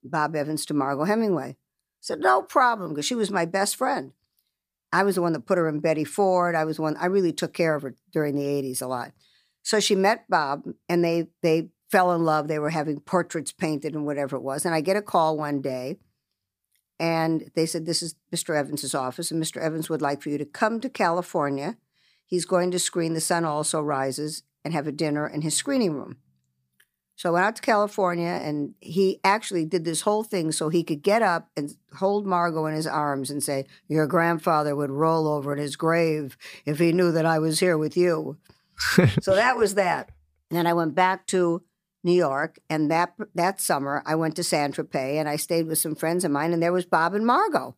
Bob Evans to Margot Hemingway? I said, No problem, because she was my best friend. I was the one that put her in Betty Ford. I was the one I really took care of her during the 80s a lot. So she met Bob and they they fell in love. They were having portraits painted and whatever it was. And I get a call one day. And they said, This is Mr. Evans' office, and Mr. Evans would like for you to come to California. He's going to screen The Sun Also Rises and have a dinner in his screening room. So I went out to California, and he actually did this whole thing so he could get up and hold Margo in his arms and say, Your grandfather would roll over in his grave if he knew that I was here with you. so that was that. And then I went back to New York, and that that summer, I went to Saint Tropez, and I stayed with some friends of mine. And there was Bob and Margot,